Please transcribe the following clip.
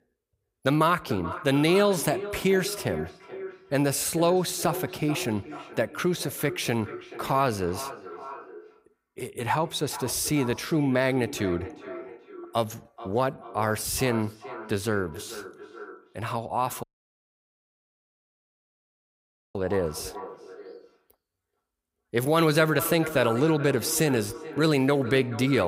the mocking, the nails that pierced him, and the slow suffocation that crucifixion causes, it, it helps us to see the true magnitude of what our sin deserves and how awful it is. If one was ever to think that a little bit of sin is really no big deal,